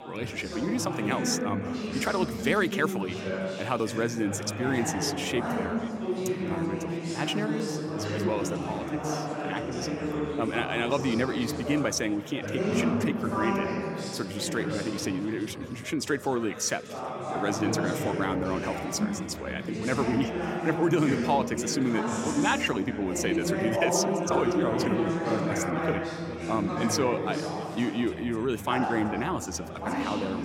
relationship. But you do something else. Um, you try to look very carefully at how those residents' experiences shaped their environmental imaginaries, as, as well as their politics and activism. Um, and, and I love that you never you begin by saying we can't take we shouldn't take for granted. Sort of just straight. I think you say you shouldn't straightforwardly accept that residents are going to foreground their own health concerns mm-hmm, in this way. Mm-hmm. I think whenever we, whenever we're dealing with politics, assuming that well, naturally people would say this or do this, it's always you're always going to learn less than you could. Um, and so, I, you you you a really fine grained analysis of kind of how their